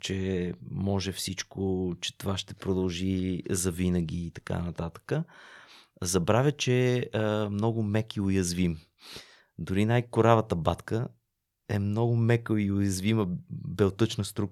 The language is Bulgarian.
че може всичко, че това ще продължи завинаги и така нататък. Забравя, че е много мек и уязвим, дори най-коравата батка е много мека и уязвима белтъчна